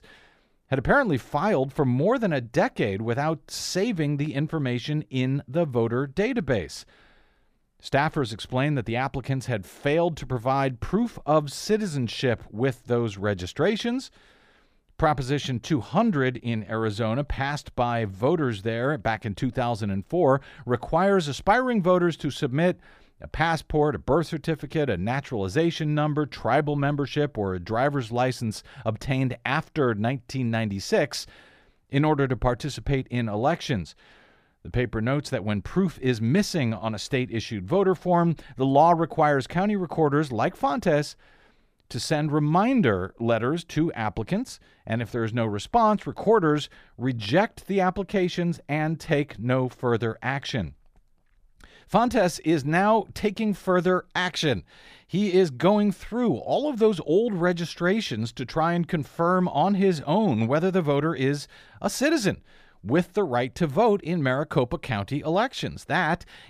had apparently filed for more than a decade without saving the information in the voter database Staffers explained that the applicants had failed to provide proof of citizenship with those registrations. Proposition 200 in Arizona, passed by voters there back in 2004, requires aspiring voters to submit a passport, a birth certificate, a naturalization number, tribal membership, or a driver's license obtained after 1996 in order to participate in elections. The paper notes that when proof is missing on a state issued voter form, the law requires county recorders, like Fontes, to send reminder letters to applicants. And if there is no response, recorders reject the applications and take no further action. Fontes is now taking further action. He is going through all of those old registrations to try and confirm on his own whether the voter is a citizen with the right to vote in maricopa county elections that